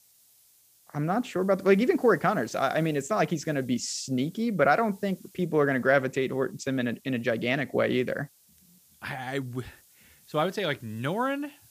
I'm not sure about the, like even Corey Connors. I, I mean, it's not like he's going to be sneaky, but I don't think people are going to gravitate towards him in a, in a, gigantic way either. I, I w- so I would say like Norin,